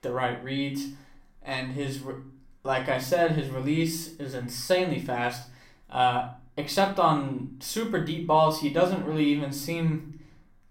the right reads, and his, re- like I said, his release is insanely fast, uh, except on super deep balls, he doesn't really even seem